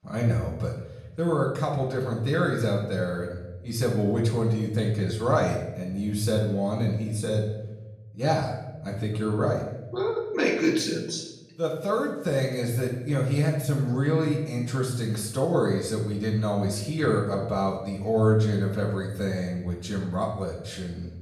I know, but there were a couple different theories out there. And he said, Well, which one do you think is right? And you said one. And he said, Yeah, I think you're right. Well, it made good sense. The third thing is that, you know, he had some really interesting stories that we didn't always hear about the origin of everything with Jim Rutledge and